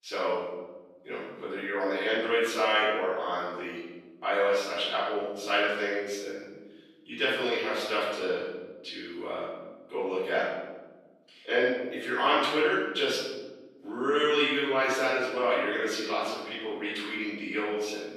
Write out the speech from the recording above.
so you know whether you're on the android side or on the ios slash apple side of things then you definitely have stuff to to uh, go look at and if you're on twitter just really utilize that as well you're going to see lots of people retweeting deals and